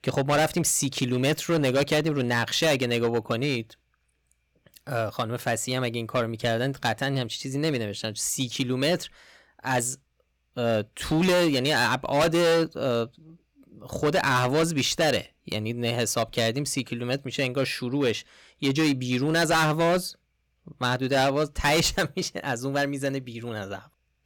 که خب ما رفتیم سی کیلومتر رو نگاه کردیم رو نقشه اگه نگاه بکنید خانم فسیه هم اگه این کارو میکردن قطعا همچی چیزی نمی 30 سی کیلومتر از طول یعنی ابعاد خود اهواز بیشتره یعنی نه حساب کردیم سی کیلومتر میشه انگار شروعش یه جایی بیرون از اهواز محدود اهواز تهش هم میشه از اونور میزنه بیرون از اهواز